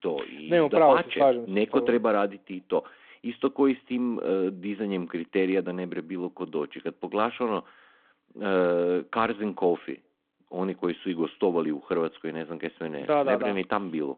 to i ne da pače neko treba raditi i to Isto koji s tim dizanjem kriterija da ne bre bilo ko doći. Kad poglaša ono, Cars and Coffee, oni koji su i gostovali u Hrvatskoj, ne znam kaj sve ne bude ni tamo bilo